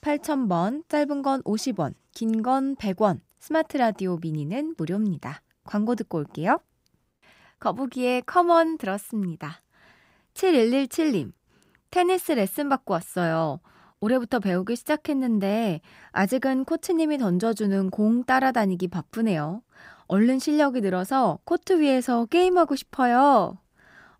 8000번 짧은 건 50원 긴건 100원 스마트 라디오 미니는 무료입니다. 광고 듣고 올게요. 거북이의 컴온 들었습니다. 7117님 테니스 레슨 받고 왔어요. 올해부터 배우기 시작했는데 아직은 코치님이 던져주는 공 따라다니기 바쁘네요. 얼른 실력이 늘어서 코트 위에서 게임하고 싶어요.